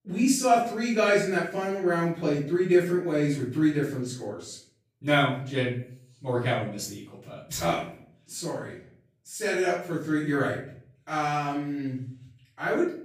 We saw three guys in that final round play three different ways with three different scores. No, Jed. cow would miss the Eagle putt. Uh, sorry. Set it up for three. You're right. um I would